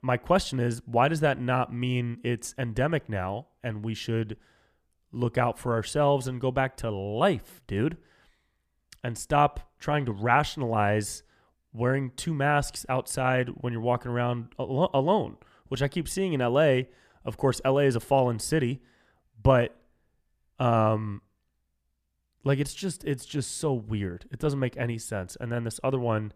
my question is why does that not mean it's endemic now and we should look out for ourselves and go back to life dude and stop trying to rationalize Wearing two masks outside when you're walking around al- alone, which I keep seeing in L.A. Of course, L.A. is a fallen city, but um, like it's just it's just so weird. It doesn't make any sense. And then this other one